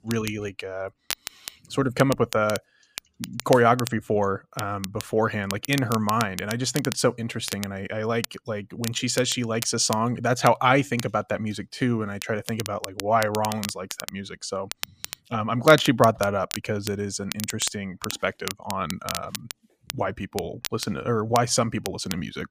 really like uh, sort of come up with a choreography for um beforehand, like in her mind. And I just think that's so interesting. And I, I like like when she says she likes a song, that's how I think about that music too. And I try to think about like why Rollins likes that music. So um, I'm glad she brought that up because it is an interesting perspective on um why people listen to, or why some people listen to music.